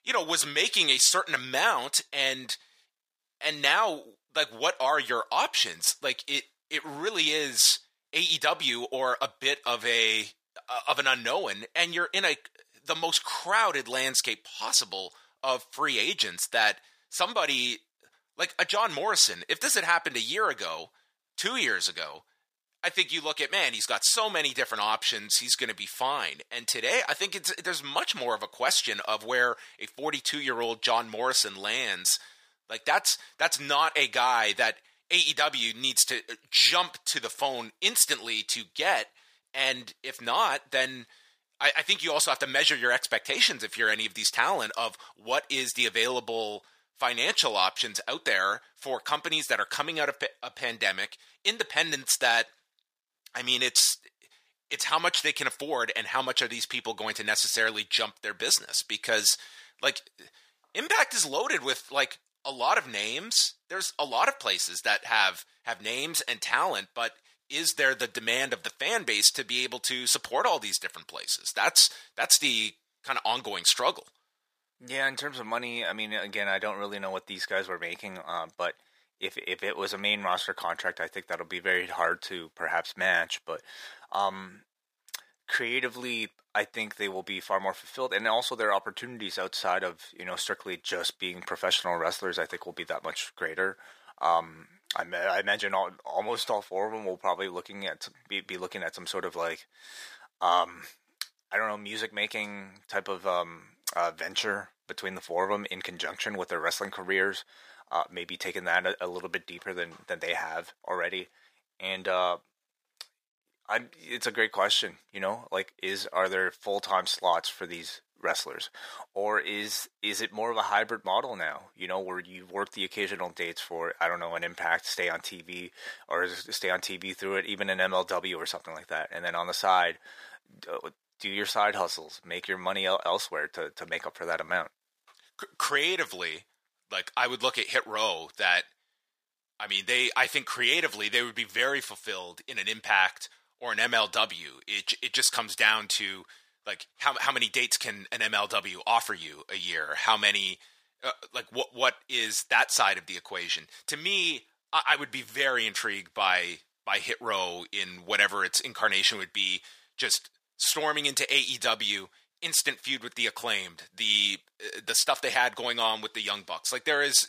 you know, was making a certain amount. And, and now, like, what are your options? Like, it, it really is AEW or a bit of a, of an unknown and you're in a the most crowded landscape possible of free agents that somebody like a John Morrison if this had happened a year ago two years ago I think you look at man he's got so many different options he's going to be fine and today I think it's there's much more of a question of where a 42 year old John Morrison lands like that's that's not a guy that AEW needs to jump to the phone instantly to get and if not then I, I think you also have to measure your expectations if you're any of these talent of what is the available financial options out there for companies that are coming out of p- a pandemic independence that i mean it's it's how much they can afford and how much are these people going to necessarily jump their business because like impact is loaded with like a lot of names there's a lot of places that have have names and talent but is there the demand of the fan base to be able to support all these different places that's that's the kind of ongoing struggle yeah in terms of money i mean again i don't really know what these guys were making uh, but if if it was a main roster contract i think that'll be very hard to perhaps match but um, creatively i think they will be far more fulfilled and also their opportunities outside of you know strictly just being professional wrestlers i think will be that much greater um i, I imagine all, almost all four of them will probably looking at be, be looking at some sort of like um i don't know music making type of um uh, venture between the four of them in conjunction with their wrestling careers uh maybe taking that a, a little bit deeper than than they have already and uh I it's a great question, you know, like is are there full-time slots for these wrestlers or is is it more of a hybrid model now, you know, where you work the occasional dates for I don't know an Impact stay on TV or stay on TV through it even in MLW or something like that and then on the side do your side hustles, make your money elsewhere to to make up for that amount. C- creatively, like I would look at Hit Row that I mean they I think creatively they would be very fulfilled in an Impact or an MLW, it, it just comes down to like how, how many dates can an MLW offer you a year? How many uh, like what what is that side of the equation? To me, I, I would be very intrigued by by Hit Row in whatever its incarnation would be, just storming into AEW, instant feud with the acclaimed, the the stuff they had going on with the Young Bucks. Like there is